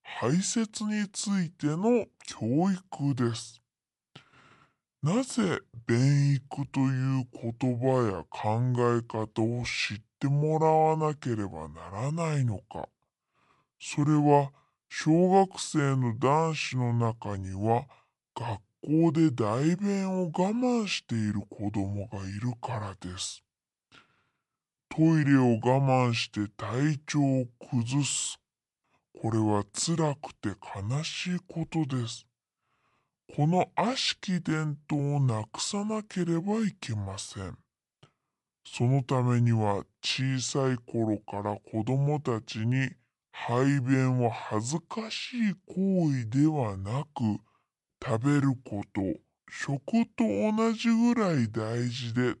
排泄についての教育ですなぜ「便育」という言葉や考え方を知ってもらわなければならないのかそれは小学生の男子の中には学校で大便を我慢している子どもがいるからです。トイレを我慢して体調を崩す。これは辛くて悲しいことです。この悪しき伝統をなくさなければいけません。そのためには小さい頃から子どもたちに排便は恥ずかしい行為ではなく、食べること、食と同じぐらい大事で